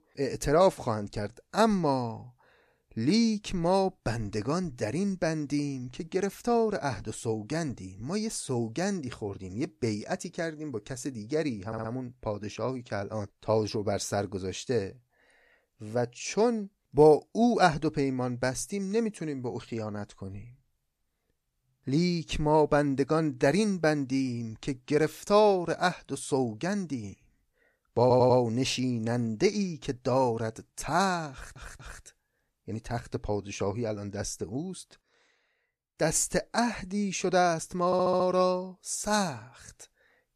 اعتراف خواهند کرد اما لیک ما بندگان در این بندیم که گرفتار عهد و سوگندیم ما یه سوگندی خوردیم یه بیعتی کردیم با کس دیگری همون پادشاهی که الان تاج رو بر سر گذاشته و چون با او عهد و پیمان بستیم نمیتونیم به او خیانت کنیم لیک ما بندگان در این بندیم که گرفتار عهد و سوگندیم با نشیننده ای که دارد تخت یعنی تخت پادشاهی الان دست اوست دست اهدی شده است ما را سخت